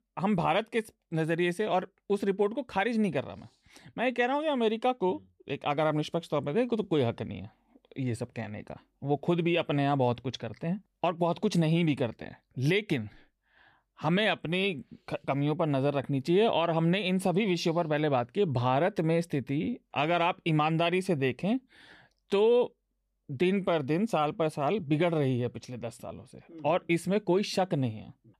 हम भारत के नज़रिए से और उस रिपोर्ट को खारिज नहीं कर रहा मैं मैं ये कह रहा हूँ कि अमेरिका को एक अगर आप निष्पक्ष तौर पर देखें को तो कोई हक नहीं है ये सब कहने का वो खुद भी अपने यहाँ बहुत कुछ करते हैं और बहुत कुछ नहीं भी करते हैं लेकिन हमें अपनी कमियों पर नज़र रखनी चाहिए और हमने इन सभी विषयों पर पहले बात की भारत में स्थिति अगर आप ईमानदारी से देखें तो दिन पर दिन साल पर साल बिगड़ रही है पिछले दस सालों से और इसमें कोई शक नहीं है